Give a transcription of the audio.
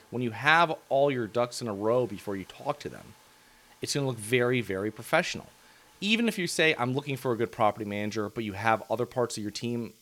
When you have all your ducks in a row before you talk to them, it's going to look very, very professional. Even if you say, "I'm looking for a good property manager," but you have other parts of your team